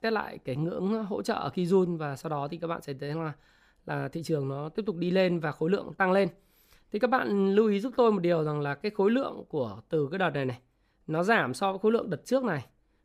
test lại cái ngưỡng hỗ trợ khi run và sau đó thì các bạn sẽ thấy rằng là, là thị trường nó tiếp tục đi lên và khối lượng tăng lên thì các bạn lưu ý giúp tôi một điều rằng là cái khối lượng của từ cái đợt này này nó giảm so với khối lượng đợt trước này